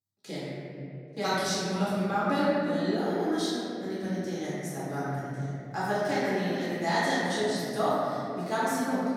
כן. רק כן. ישילמו לך מבמבל? לא, ממש לא. אני פניתי אליהם, סתם, לא אני פניתי אליהם. אבל כן, אני, אני בעד זה, אני חושבת שזה טוב, מכמה סיבות.